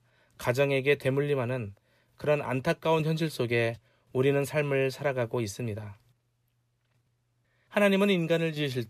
가정에게 대물림하는 그런 안타까운 현실 속에 우리는 삶을 살아가고 있습니다. 하나님은 인간을 지으실